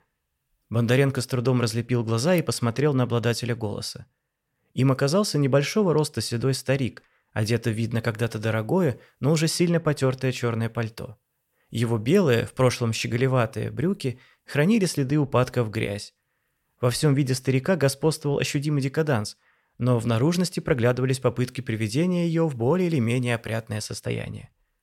Бондаренко с трудом разлепил глаза и посмотрел на обладателя голоса. Им оказался небольшого роста седой старик, одето, видно, когда-то дорогое, но уже сильно потертое черное пальто. Его белые, в прошлом щеголеватые, брюки хранили следы упадка в грязь. Во всем виде старика господствовал ощудимый декаданс – но в наружности проглядывались попытки приведения ее в более или менее опрятное состояние.